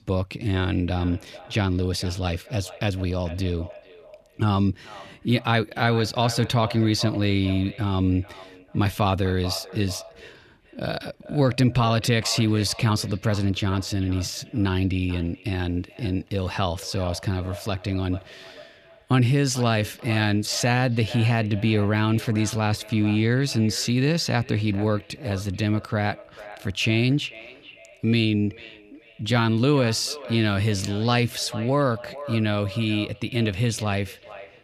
book and um, John Lewis's life, as as we all do. Um, yeah, I, I was also talking recently, um, my father is, is uh, worked in politics. He was counsel to President Johnson and he's 90 and, and in ill health. so I was kind of reflecting on, on his life and sad that he had to be around for these last few years and see this after he'd worked as a Democrat for change. I mean, John Lewis, you know, his life's work, you know, he at the end of his life,